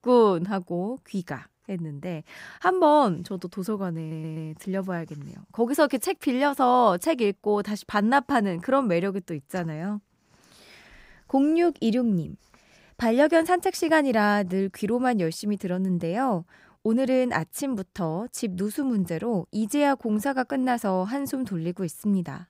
하고 귀가 했는데 한번 저도 도서관에 들려봐야겠네요. 거기서 이렇게 책 빌려서 책 읽고 다시 반납하는 그런 매력이 또 있잖아요. 0616님, 반려견 산책 시간이라 늘 귀로만 열심히 들었는데요. 오늘은 아침부터 집 누수 문제로 이제야 공사가 끝나서 한숨 돌리고 있습니다.